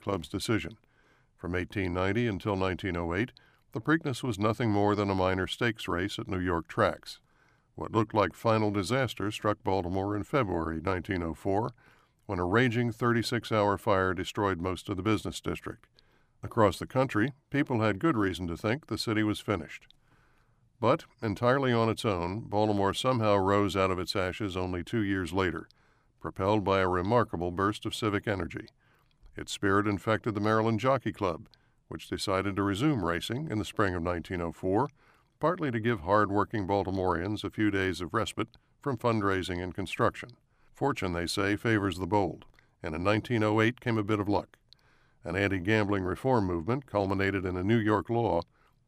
club's decision. from 1890 until 1908. The Preakness was nothing more than a minor stakes race at New York tracks. What looked like final disaster struck Baltimore in February, nineteen o four, when a raging thirty six hour fire destroyed most of the business district. Across the country, people had good reason to think the city was finished. But, entirely on its own, Baltimore somehow rose out of its ashes only two years later, propelled by a remarkable burst of civic energy. Its spirit infected the Maryland Jockey Club. Which decided to resume racing in the spring of 1904, partly to give hard working Baltimoreans a few days of respite from fundraising and construction. Fortune, they say, favors the bold, and in 1908 came a bit of luck. An anti gambling reform movement culminated in a New York law